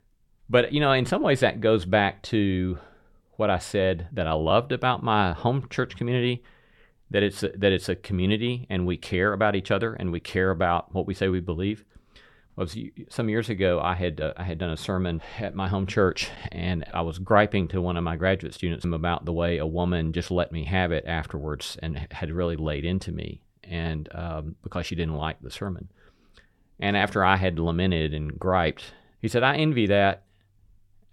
But you know in some ways that goes back to what I said that I loved about my home church community that it's a, that it's a community and we care about each other and we care about what we say we believe. Well, was, some years ago I had uh, I had done a sermon at my home church and I was griping to one of my graduate students about the way a woman just let me have it afterwards and had really laid into me and um, because she didn't like the sermon. And after I had lamented and griped, he said I envy that.